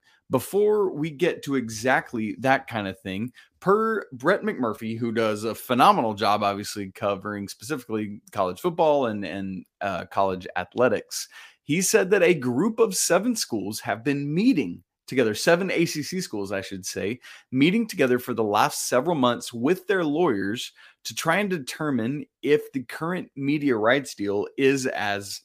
before we get to exactly that kind of thing, per Brett McMurphy, who does a phenomenal job, obviously covering specifically college football and, and uh, college athletics, he said that a group of seven schools have been meeting together—seven ACC schools, I should say—meeting together for the last several months with their lawyers to try and determine if the current media rights deal is as